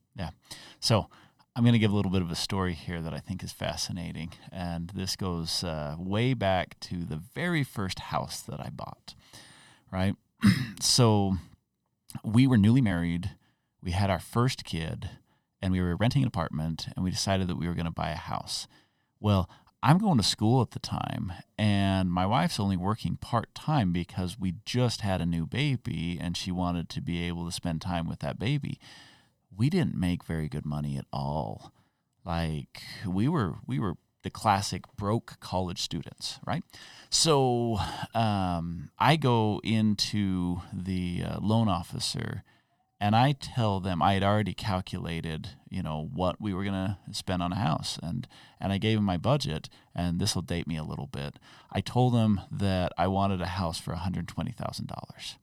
Yeah. So. I'm going to give a little bit of a story here that I think is fascinating. And this goes uh, way back to the very first house that I bought, right? so we were newly married. We had our first kid and we were renting an apartment and we decided that we were going to buy a house. Well, I'm going to school at the time and my wife's only working part time because we just had a new baby and she wanted to be able to spend time with that baby. We didn't make very good money at all. Like we were, we were the classic broke college students, right? So um, I go into the uh, loan officer and I tell them I had already calculated, you know, what we were going to spend on a house, and, and I gave him my budget. And this will date me a little bit. I told him that I wanted a house for one hundred twenty thousand dollars,